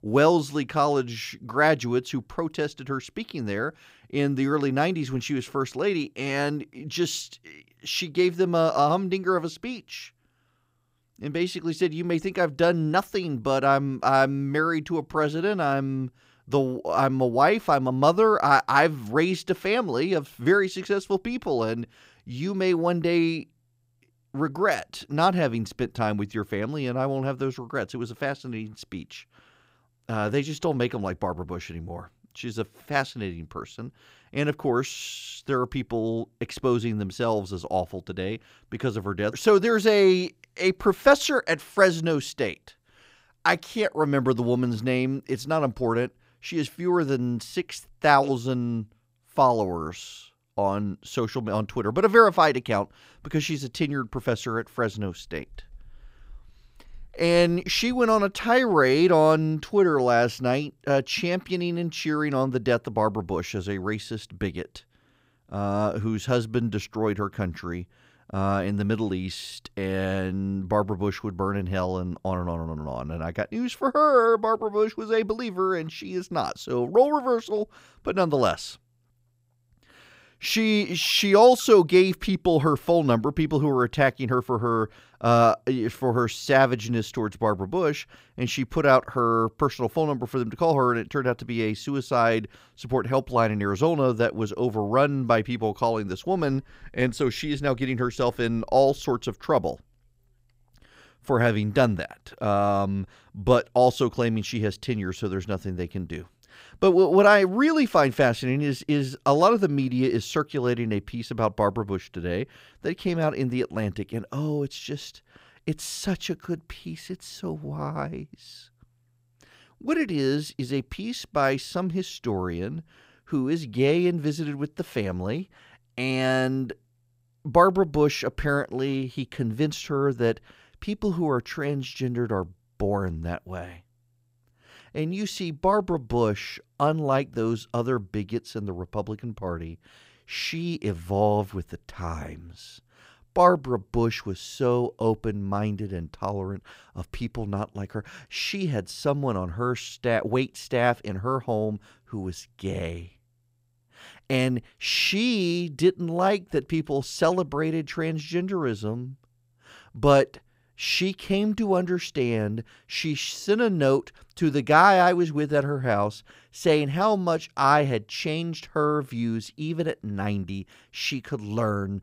Wellesley College graduates who protested her speaking there. In the early '90s, when she was first lady, and just she gave them a, a humdinger of a speech, and basically said, "You may think I've done nothing, but I'm I'm married to a president. I'm the I'm a wife. I'm a mother. I I've raised a family of very successful people, and you may one day regret not having spent time with your family, and I won't have those regrets." It was a fascinating speech. Uh, they just don't make them like Barbara Bush anymore. She's a fascinating person. And of course, there are people exposing themselves as awful today because of her death. So there's a, a professor at Fresno State. I can't remember the woman's name. It's not important. She has fewer than 6,000 followers on, social, on Twitter, but a verified account because she's a tenured professor at Fresno State. And she went on a tirade on Twitter last night, uh, championing and cheering on the death of Barbara Bush as a racist bigot uh, whose husband destroyed her country uh, in the Middle East, and Barbara Bush would burn in hell, and on and on and on and on. And I got news for her Barbara Bush was a believer, and she is not. So, role reversal, but nonetheless. She she also gave people her phone number, people who were attacking her for her uh, for her savageness towards Barbara Bush. and she put out her personal phone number for them to call her and it turned out to be a suicide support helpline in Arizona that was overrun by people calling this woman. And so she is now getting herself in all sorts of trouble for having done that. Um, but also claiming she has tenure so there's nothing they can do. But what I really find fascinating is, is a lot of the media is circulating a piece about Barbara Bush today that came out in The Atlantic. And oh, it's just, it's such a good piece. It's so wise. What it is, is a piece by some historian who is gay and visited with the family. And Barbara Bush, apparently, he convinced her that people who are transgendered are born that way. And you see, Barbara Bush, unlike those other bigots in the Republican Party, she evolved with the times. Barbara Bush was so open-minded and tolerant of people not like her. She had someone on her weight staff in her home who was gay. And she didn't like that people celebrated transgenderism. But she came to understand. She sent a note. To the guy I was with at her house, saying how much I had changed her views even at 90, she could learn.